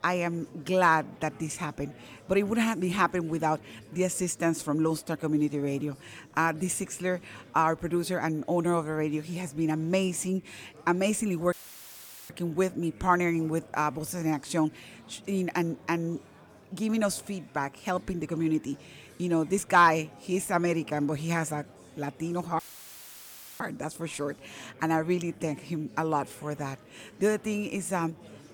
I am glad that this happened, but it wouldn't have happened without the assistance from Lone Star Community Radio. Uh, D. Sixler, our producer and owner of the radio, he has been amazing, amazingly working with me, partnering with Voces uh, en Acción and, and giving us feedback, helping the community. You know, this guy, he's American, but he has a Latino heart, that's for sure, and I really thank him a lot for that. The other thing is um,